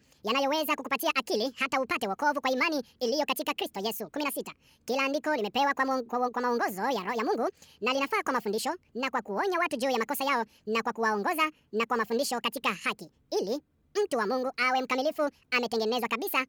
yanayoweza kukupatia akili hata upate wokovu kwa imani iliyo katika kristo yesu 16 kila andiko limepewa kwa, kwa, kwa maongozo ya, ya mungu na linafaa kwa mafundisho na kwa kuonya watu juu ya makosa yao na kwa kuwaongoza na kwa mafundisho katika haki ili mtu wa mungu awe mkamilifu ametengenezwa kabisa